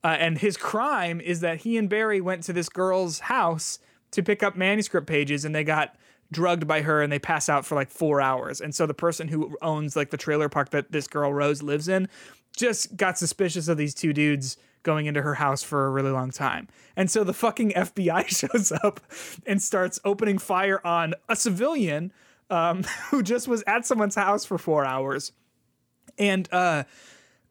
and his crime is that he and Barry went to this girl's house to pick up manuscript pages and they got drugged by her and they pass out for like four hours. And so the person who owns like the trailer park that this girl Rose lives in just got suspicious of these two dudes going into her house for a really long time. And so the fucking FBI shows up and starts opening fire on a civilian. Um, who just was at someone's house for four hours and uh,